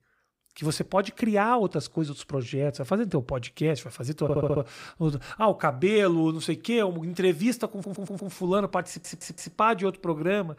Que você pode criar outras coisas, outros projetos, vai fazer teu podcast, vai fazer tua... ah, o cabelo, não sei o uma entrevista com fulano, participar de outro programa.